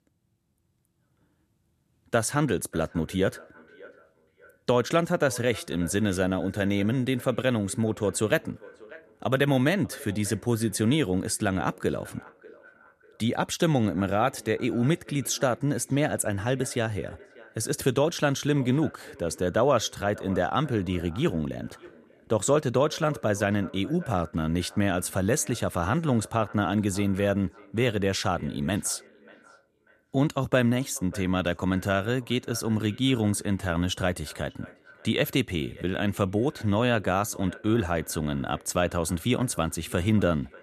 Das Handelsblatt notiert Deutschland hat das Recht im Sinne seiner Unternehmen, den Verbrennungsmotor zu retten, aber der Moment für diese Positionierung ist lange abgelaufen. Die Abstimmung im Rat der EU Mitgliedstaaten ist mehr als ein halbes Jahr her. Es ist für Deutschland schlimm genug, dass der Dauerstreit in der Ampel die Regierung lähmt. Doch sollte Deutschland bei seinen EU-Partnern nicht mehr als verlässlicher Verhandlungspartner angesehen werden, wäre der Schaden immens. Und auch beim nächsten Thema der Kommentare geht es um regierungsinterne Streitigkeiten. Die FDP will ein Verbot neuer Gas- und Ölheizungen ab 2024 verhindern,